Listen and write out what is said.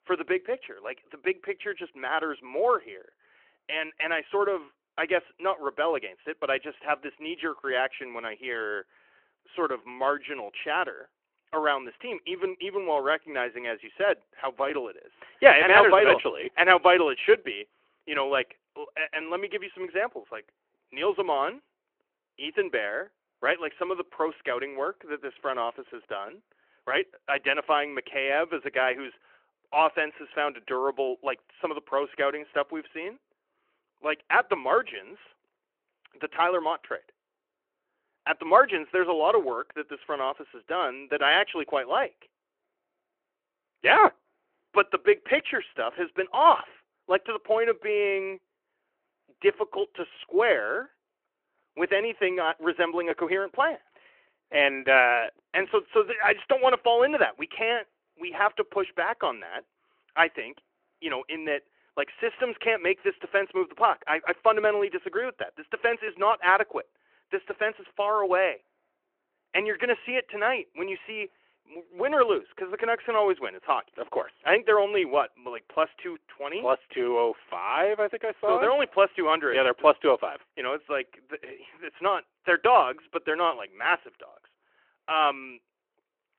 For the big picture, like the big picture just matters more here, and and I sort of I guess not rebel against it, but I just have this knee jerk reaction when I hear sort of marginal chatter around this team, even even while recognizing, as you said, how vital it is. Yeah, it and matters vital, eventually, and how vital it should be. You know, like and let me give you some examples, like Neil Zaman, Ethan Bear, right? Like some of the pro scouting work that this front office has done, right? Identifying Mikhaev as a guy who's offense has found a durable like some of the pro scouting stuff we've seen like at the margins the Tyler Mott trade at the margins there's a lot of work that this front office has done that I actually quite like yeah but the big picture stuff has been off like to the point of being difficult to square with anything resembling a coherent plan and uh and so so I just don't want to fall into that we can't we have to push back on that, I think, you know, in that, like, systems can't make this defense move the puck. I, I fundamentally disagree with that. This defense is not adequate. This defense is far away. And you're going to see it tonight when you see win or lose, because the Canucks can always win. It's hockey. Of course. I think they're only, what, like, plus 220? Plus 205, I think I saw. So they're only plus 200. Yeah, they're plus 205. You know, it's like, the, it's not, they're dogs, but they're not like massive dogs. Um,